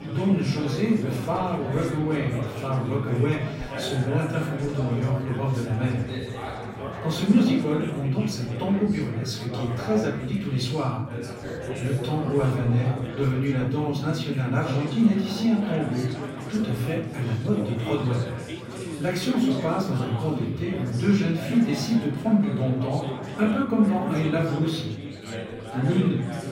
Don José de Far Rockaway, Far Rockaway, ce lointain faubourg de New York au bord de la mer. Dans ce musical, on danse un tango burlesque qui est très applaudi tous les soirs. Le tango havanais, devenu la danse nationale argentine, est ici un tango, tout à fait à la mode de Broadway. L'action se passe dans un camp d'été où deux jeunes filles décident de prendre du bon temps, un peu comme dans I Love Lucy. L'une